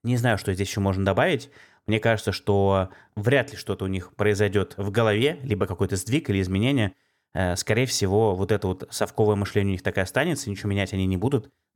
Не знаю, что здесь еще можно добавить. Мне кажется, что вряд ли что-то у них произойдет в голове, либо какой-то сдвиг или изменение. Скорее всего, вот это вот совковое мышление у них такая останется, ничего менять они не будут.